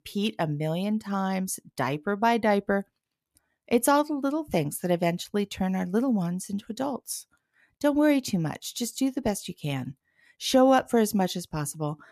a million times, diaper by diaper. It's all the little things that eventually turn our little ones into adults. Don't worry too much. Just do the best you can. Show up for as much as possible